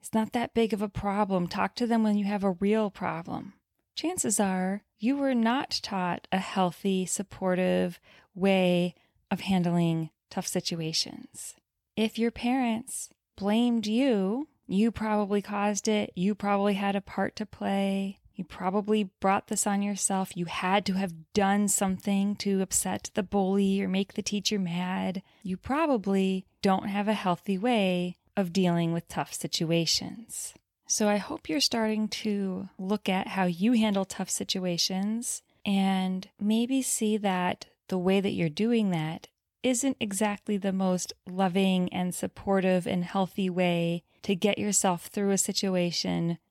it's not that big of a problem. Talk to them when you have a real problem, chances are. You were not taught a healthy, supportive way of handling tough situations. If your parents blamed you, you probably caused it. You probably had a part to play. You probably brought this on yourself. You had to have done something to upset the bully or make the teacher mad. You probably don't have a healthy way of dealing with tough situations. So, I hope you're starting to look at how you handle tough situations and maybe see that the way that you're doing that isn't exactly the most loving and supportive and healthy way to get yourself through a situation